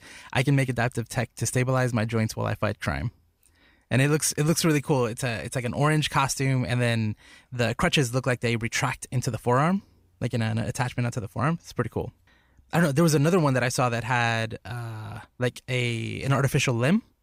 I can make adaptive tech to stabilize my joints while I fight crime. And it looks, it looks really cool. It's, a, it's like an orange costume, and then the crutches look like they retract into the forearm, like in an attachment onto the forearm. It's pretty cool. I don't know. There was another one that I saw that had, uh, like, a, an artificial limb.